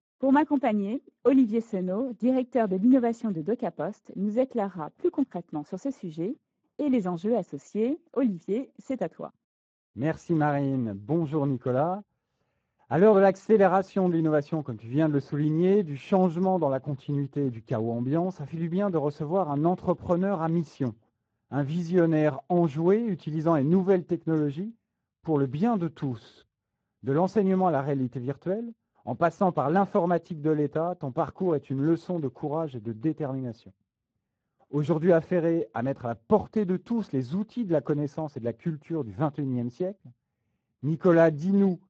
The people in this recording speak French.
Pour m'accompagner, Olivier Senot, directeur de l'innovation de Doca Post, nous éclairera plus concrètement sur ce sujet et les enjeux associés. Olivier, c'est à toi. Merci Marine. Bonjour Nicolas. À l'heure de l'accélération de l'innovation, comme tu viens de le souligner, du changement dans la continuité et du chaos ambiant, ça fait du bien de recevoir un entrepreneur à mission, un visionnaire enjoué utilisant les nouvelles technologies pour le bien de tous, de l'enseignement à la réalité virtuelle. En passant par l'informatique de l'État, ton parcours est une leçon de courage et de détermination. Aujourd'hui, affairé à mettre à la portée de tous les outils de la connaissance et de la culture du 21e siècle, Nicolas, dis-nous